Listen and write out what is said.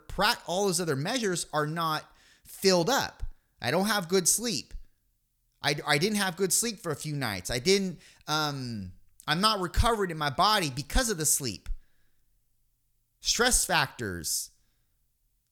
prac, all those other measures are not filled up. I don't have good sleep. I, I didn't have good sleep for a few nights. I didn't, um, I'm not recovered in my body because of the sleep stress factors